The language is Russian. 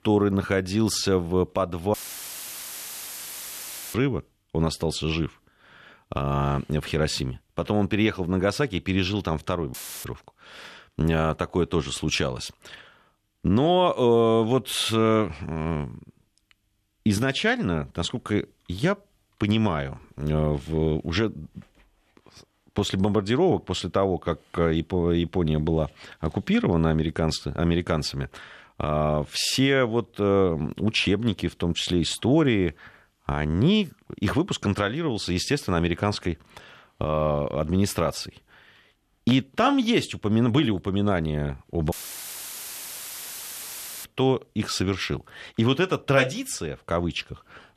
находился в подвале взрыва. Он остался жив в Хиросиме. Потом он переехал в Нагасаки и пережил там вторую бомбардировку. Такое тоже случалось. Но вот изначально, насколько я понимаю, уже после бомбардировок, после того, как Япония была оккупирована американцами, все вот учебники, в том числе истории, они, их выпуск контролировался, естественно, американской администрацией. И там есть, были упоминания о бомбардировках кто их совершил. И вот эта традиция, в кавычках,